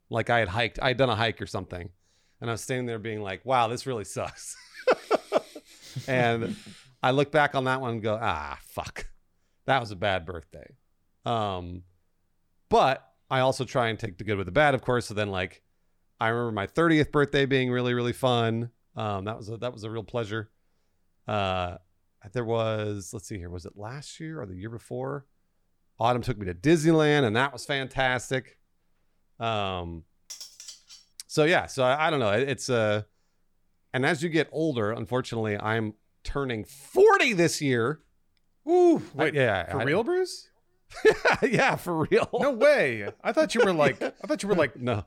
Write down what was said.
like i had hiked i had done a hike or something and i was standing there being like wow this really sucks and i look back on that one and go ah fuck that was a bad birthday um, but i also try and take the good with the bad of course so then like i remember my 30th birthday being really really fun um, that, was a, that was a real pleasure uh, there was let's see here was it last year or the year before autumn took me to disneyland and that was fantastic um, so yeah so i, I don't know it, it's uh, and as you get older unfortunately i'm turning 40 this year ooh wait I, yeah for real didn't... bruce yeah, for real. No way. I thought you were like yeah. I thought you were like no,